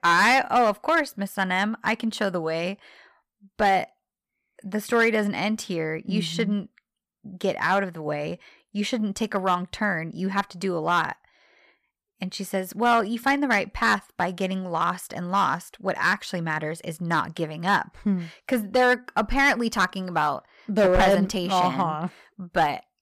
I oh, of course, Miss Sun M. I can show the way. But the story doesn't end here you mm-hmm. shouldn't get out of the way you shouldn't take a wrong turn you have to do a lot and she says well you find the right path by getting lost and lost what actually matters is not giving up hmm. cuz they're apparently talking about the, the red, presentation uh-huh. but